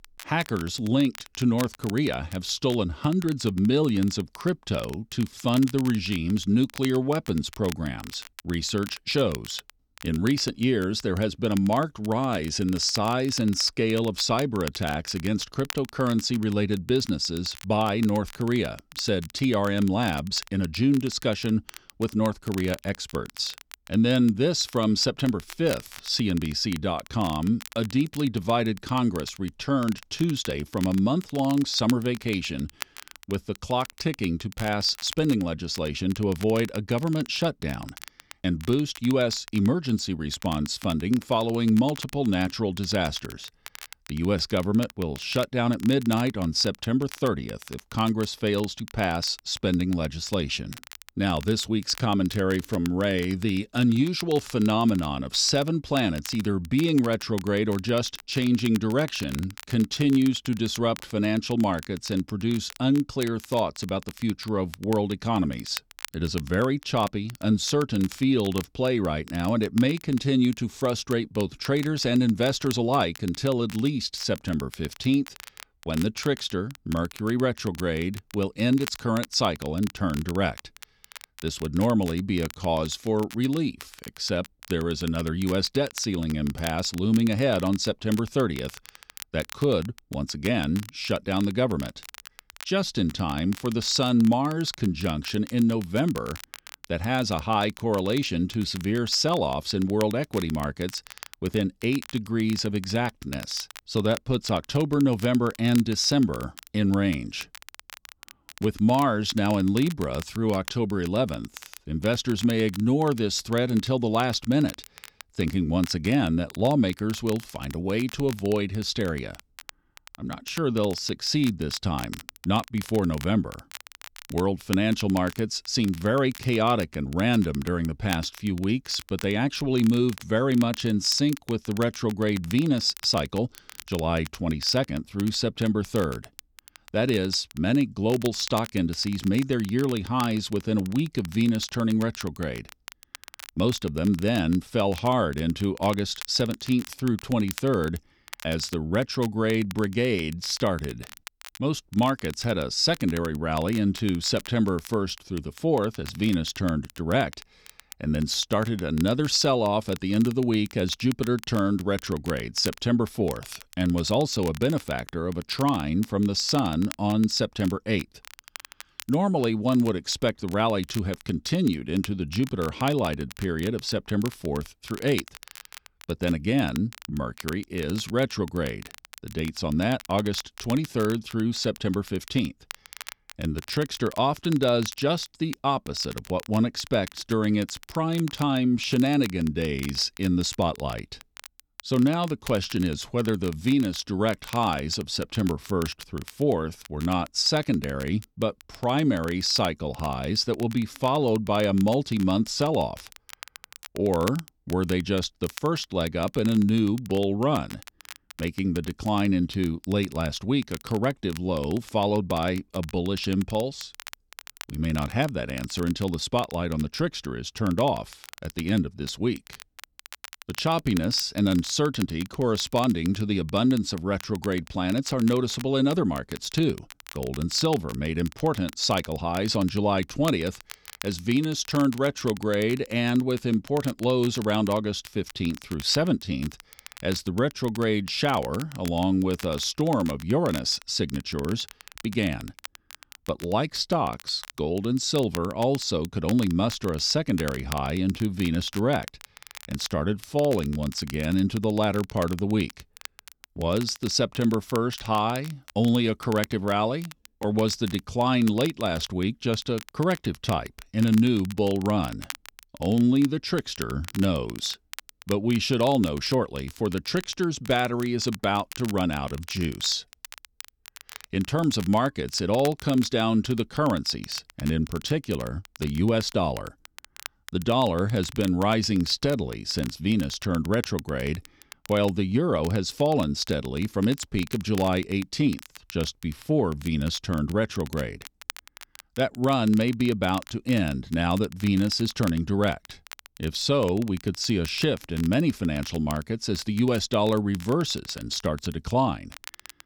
Hackers linked to North Korea have stolen hundreds of millions of crypto to fund the regime's nuclear weapons programs, research shows. In recent years, there has been a marked rise in the size and scale of cyber attacks against cryptocurrency related businesses by North Korea, said TRM Labs in a June discussion with North Korea experts. And then this from September 5th, CNBC.com. A deeply divided Congress returned Tuesday from a month long summer vacation with the clock ticking to pass spending legislation to avoid a government shutdown and boost U.S. emergency response funding following multiple natural disasters. The U.S. government will shut down at midnight on September 30th if Congress fails to pass spending legislation. Now, this week's commentary from Ray The unusual phenomenon of seven planets either being retrograde or just changing direction continues to disrupt financial markets and produce unclear thoughts about the future of world economies. It is a very choppy, uncertain field of play right now, and it may continue to frustrate both traders and investors alike until at least September 15th, when the trickster, Mercury Retrograde, will end its current cycle and turn direct. This would normally be a cause for relief, except there is another U.S. debt ceiling impasse looming ahead on September 30th that could, once again, shut down the government. Just in time for the Sun Mars conjunction in November that has a high correlation to severe sell offs in world equity markets within eight degrees of exactness. So that puts October, November, and December in range. With Mars now in Libra through October 11th, investors may ignore this threat until the last minute, thinking once again that lawmakers will find a way to avoid hysteria. I'm not sure they'll succeed this time, not before November. World financial markets seemed very chaotic and random during the past few weeks, but they actually moved very much in sync with the retrograde Venus cycle July 22nd through September 3rd. That is, many global stock indices made their yearly highs within a week of Venus turning retrograde. Most of them then fell hard into August 17th through 23rd as the retrograde brigade started. Most markets had a secondary rally into September 1st through the 4th as Venus turned direct and then started another sell off at the end of the week as jupiter turned retrograde september 4th and was also a benefactor of a trine from the sun on september 8th normally one would expect the rally to have continued into the jupiter highlighted period of september 4th through 8th but then again mercury is retrograde the dates on that august 23rd through september 15th and the trickster often does just the opposite of what one expects during its prime time shenanigan days in the spotlight. So now the question is whether the Venus direct highs of September 1st through 4th were not secondary, but primary cycle highs that will be followed by a multi month sell off? Or were they just the first leg up in a new bull run? Making the decline into late last week a corrective low followed by a bullish impulse? We may not have that answer until the spotlight on the trickster is turned off at the end of this week. The choppiness and uncertainty corresponding to the abundance of retrograde planets are noticeable in other markets too. Gold and silver made important cycle highs on July 20th as Venus turned retrograde and with important lows around August 15th through 17th. As the retrograde shower, along with a storm of Uranus signatures, began. But like stocks, gold and silver also could only muster a secondary high into Venus direct, and started falling once again into the latter part of the week. Was the September 1st high only a corrective rally, or was the decline late last week just a corrective type in a new bull run? Only the trickster knows. But we should all know shortly, for the trickster's battery is about to run out of juice. In terms of markets, it all comes down to the currencies, and in particular, the US dollar. The dollar has been rising steadily since Venus turned retrograde, while the euro has fallen steadily from its peak of July 18th, just before Venus turned retrograde. That run may be about to end now that Venus is turning direct. If so, we could see a shift in many financial markets as the US dollar reverses and starts a decline.